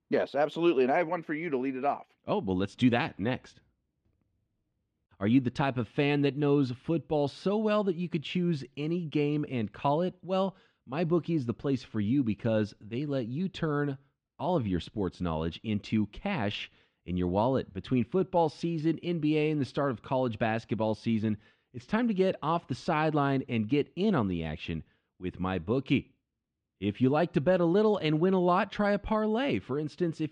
yes absolutely and i have one for you to lead it off oh well let's do that next are you the type of fan that knows football so well that you could choose any game and call it well MyBookie is the place for you because they let you turn all of your sports knowledge into cash in your wallet. Between football season, NBA, and the start of college basketball season, it's time to get off the sideline and get in on the action with MyBookie. If you like to bet a little and win a lot, try a parlay. For instance,